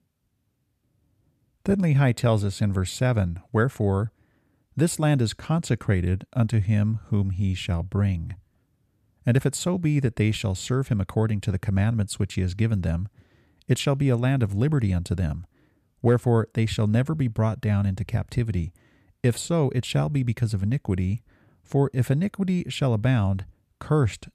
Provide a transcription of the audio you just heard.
Then Lehi tells us in verse 7 Wherefore, this land is consecrated unto him whom he shall bring. And if it so be that they shall serve him according to the commandments which he has given them, it shall be a land of liberty unto them, wherefore they shall never be brought down into captivity. If so it shall be because of iniquity, for if iniquity shall abound, cursed